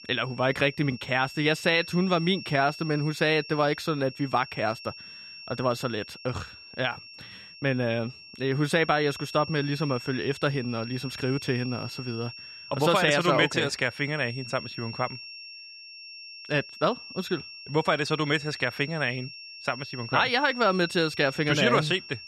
Eller hun var ikke rigtig min kæreste. Jeg sagde, at hun var min kæreste, men hun sagde, at det var ikke sådan, at vi var kærester. Og det var så let. Øh, ja. Men øh, hun sagde bare, at jeg skulle stoppe med ligesom at følge efter hende og ligesom skrive til hende og så videre. Og, hvorfor og så er det, så så, at du med til at skære fingrene af hende sammen med Simon Kvam? At, hvad? Undskyld. Hvorfor er det så, du med til at skære fingrene af hende sammen med Simon Kvam? Nej, jeg har ikke været med til at skære fingrene af hende. Du siger, du har hende. set det.